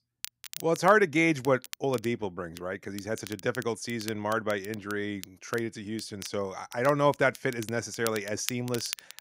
Well, it's hard to gauge what Oladipo brings, right? Because he's had such a difficult season, marred by injury, traded to Houston. So I don't know if that fit is necessarily as seamless